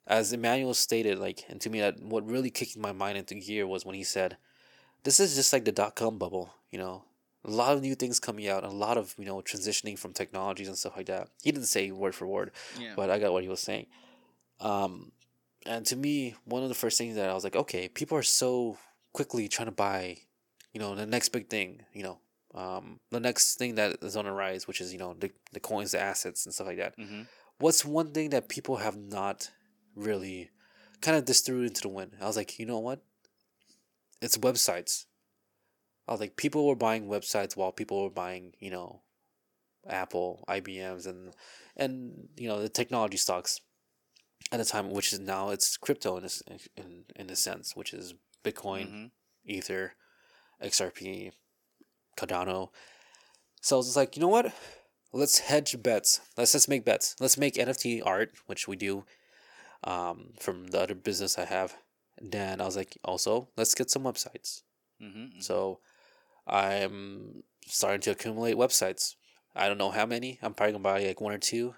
as emmanuel stated like and to me that what really kicked my mind into gear was when he said this is just like the dot-com bubble you know a lot of new things coming out a lot of you know transitioning from technologies and stuff like that he didn't say word for word yeah. but i got what he was saying um and to me one of the first things that i was like okay people are so quickly trying to buy you know the next big thing you know um the next thing that is on the rise which is you know the, the coins the assets and stuff like that mm-hmm. What's one thing that people have not really kind of just threw into the wind? I was like, you know what? It's websites. I was like, people were buying websites while people were buying, you know, Apple, IBMs and and you know, the technology stocks at the time, which is now it's crypto in this, in in a sense, which is Bitcoin, mm-hmm. Ether, XRP, Cardano. So I was just like, you know what? Let's hedge bets. Let's just make bets. Let's make NFT art, which we do um, from the other business I have. And then I was like, also, let's get some websites. Mm-hmm. So I'm starting to accumulate websites. I don't know how many. I'm probably going to buy like one or two.